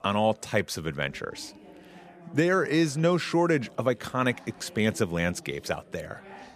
on all types of adventures. There is no shortage of iconic, expansive landscapes out there.